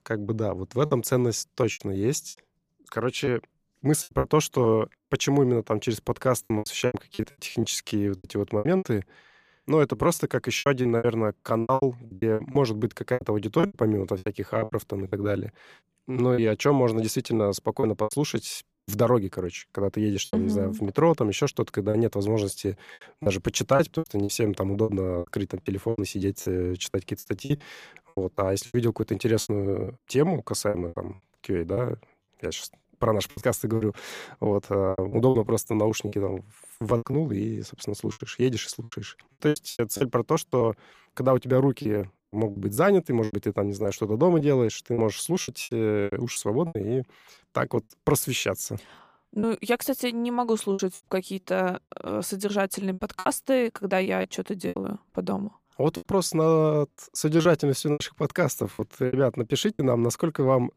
как бы да, вот в этом ценность точно есть. Короче, мысль про то, что почему именно там через подкасты мы освещаем какие-то технические вот эти вот моменты. Ну, это просто как еще один, наверное, канал, где может быть какая-то аудитория, помимо всяких абров там и так далее. Mm-hmm. Ну, и о чем можно действительно спокойно послушать в дороге, короче, когда ты едешь, там, mm-hmm. не знаю, в метро, там, еще что-то, когда нет возможности даже почитать, потому что не всем там удобно открыть, там, телефон и сидеть, читать какие-то статьи, вот. А если увидел какую-то интересную тему, касаемо там, QA, да, я сейчас про наш подкаст и говорю, вот, удобно просто наушники там воткнул и, собственно, слушаешь, едешь и слушаешь. Ну, то есть цель про то, что когда у тебя руки могут быть заняты, может быть, ты там, не знаю, что-то дома делаешь, ты можешь слушать уши свободно и так вот просвещаться. Ну, я, кстати, не могу слушать какие-то содержательные подкасты, когда я что-то делаю по дому. Вот вопрос над содержательностью наших подкастов. Вот, ребят, напишите нам, насколько вам